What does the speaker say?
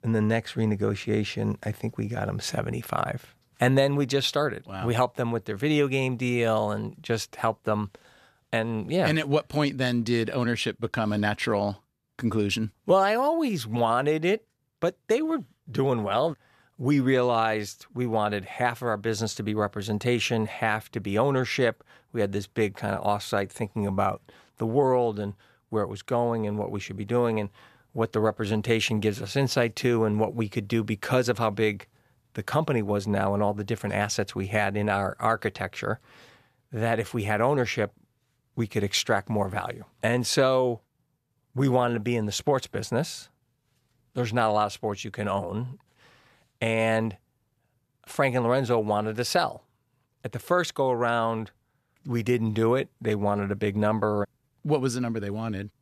in the next renegotiation. I think we got them seventy-five. And then we just started. Wow. We helped them with their video game deal and just helped them. And yeah. And at what point then did ownership become a natural conclusion? Well, I always wanted it. But they were doing well. We realized we wanted half of our business to be representation, half to be ownership. We had this big kind of offsite thinking about the world and where it was going and what we should be doing and what the representation gives us insight to and what we could do because of how big the company was now and all the different assets we had in our architecture. That if we had ownership, we could extract more value. And so we wanted to be in the sports business. There's not a lot of sports you can own. And Frank and Lorenzo wanted to sell. At the first go around, we didn't do it. They wanted a big number. What was the number they wanted?